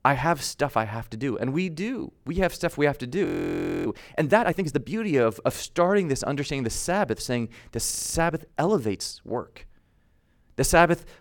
i have stuff i have to do and we do we have stuff we have to do and that i think is the beauty of of starting this understanding of the sabbath saying the sabbath elevates work the sabbath